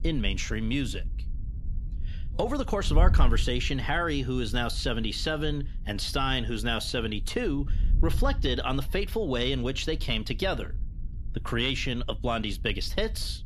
in mainstream music. Over the course of our conversation, Harry, who is now 77, and Stein, who's now 72, reflected on the fateful way in which they came together, the creation of Blondie's biggest hits,